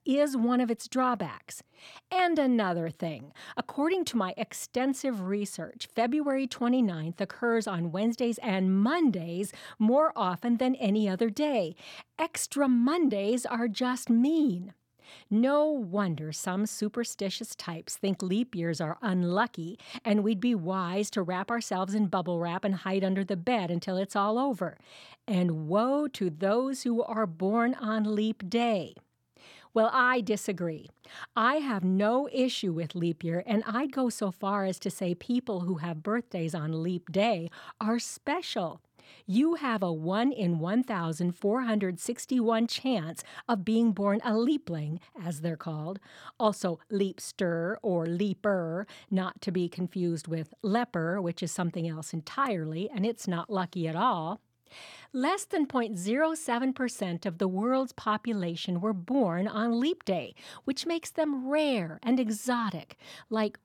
is one of its drawbacks. And another thing. According to my extensive research, February 29th occurs on Wednesdays and Mondays more often than any other day. Extra Mondays are just mean. No wonder some superstitious types think leap years are unlucky and we'd be wise to wrap ourselves in bubble wrap and hide under the bed until it's all over. And woe to those who are born on leap day. Well, I disagree. I have no issue with leap year, and I'd go so far as to say people who have birthdays on leap day are special. You have a 1 in 1,461 chance of being born a leapling, as they're called, also leapster or leaper, not to be confused with leper, which is something else entirely, and it's not lucky at all. Less than .07% of the world's population were born on leap day, which makes them rare and exotic, like